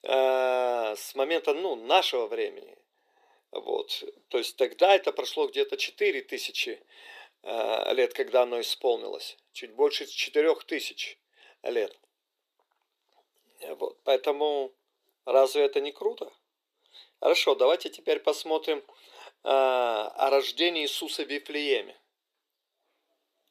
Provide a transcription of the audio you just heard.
с момента, ну, нашего времени. Вот, то есть тогда это прошло где-то 4 тысячи. Лет, когда оно исполнилось. Чуть больше четырех тысяч лет. Вот. Поэтому разве это не круто? Хорошо, давайте теперь посмотрим э, о рождении Иисуса в Вифлееме.